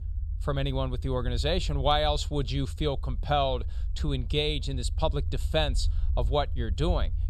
from anyone with the organization why else would you feel compelled to engage in this public defense of what you're doing